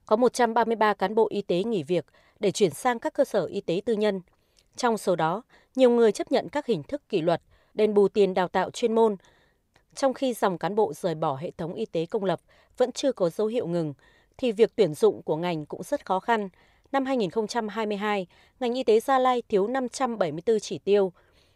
có 133 cán bộ y tế nghỉ việc để chuyển sang các cơ sở y tế tư nhân. Trong số đó, nhiều người chấp nhận các hình thức kỷ luật, đền bù tiền đào tạo chuyên môn. Trong khi dòng cán bộ rời bỏ hệ thống y tế công lập vẫn chưa có dấu hiệu ngừng, thì việc tuyển dụng của ngành cũng rất khó khăn, Năm 2022, ngành y tế Gia Lai thiếu 574 chỉ tiêu,